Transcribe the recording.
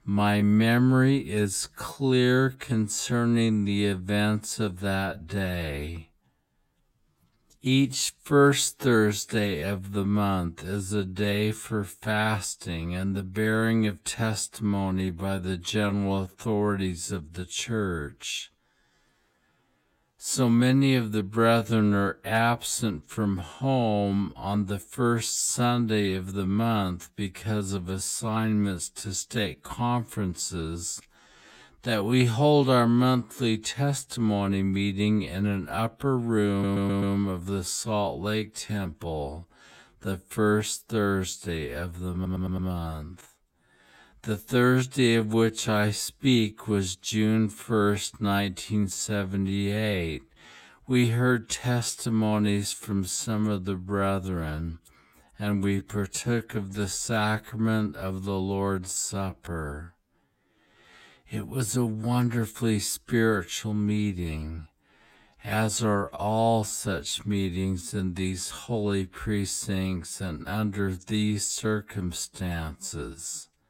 my memory is clear concerning the events of that day each first thursday of the month is a day for fasting and the bearing of testimony by the general authorities of the church So many of the brethren are absent from home on the first Sunday of the month because of assignments to state conferences. That we hold our monthly testimony meeting in an upper room of the Salt Lake Temple the first Thursday of the month. The Thursday of which I speak was June 1, 1978. We heard testimonies from some of the brethren and we partook of the sacrament of the Lord's Supper. It was a wonderfully spiritual meeting, as are all such meetings in these holy precincts and under these circumstances.